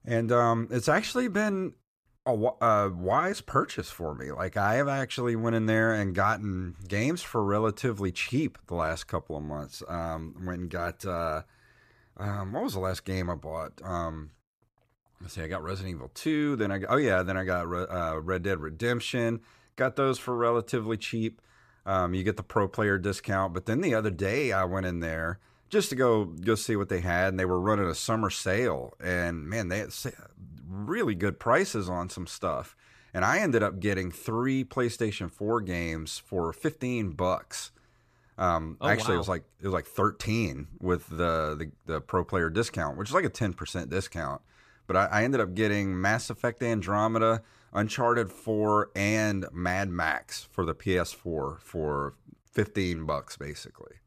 And um, it's actually been a, w- a wise purchase for me. Like, I have actually went in there and gotten games for relatively cheap the last couple of months. Um, went and got uh, um, what was the last game I bought? Um, let's see, I got Resident Evil 2, then I got oh, yeah, then I got re- uh, Red Dead Redemption, got those for relatively cheap. Um, you get the pro player discount, but then the other day I went in there just to go go see what they had, and they were running a summer sale. and man, they had really good prices on some stuff. And I ended up getting three PlayStation four games for fifteen bucks. Um, oh, actually, wow. it was like it was like thirteen with the the, the pro player discount, which is like a ten percent discount. but I, I ended up getting Mass Effect Andromeda. Uncharted 4 and Mad Max for the PS4 for 15 bucks basically.